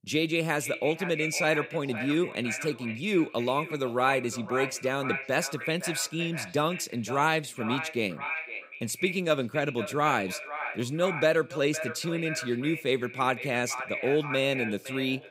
JJ has the ultimate insider point of view, and he's taking you along for the ride as he breaks down the best defensive schemes, dunks, and drives from each game. And speaking of incredible drives, there's no better place to tune into your new favorite podcast, The Old Man and the Three,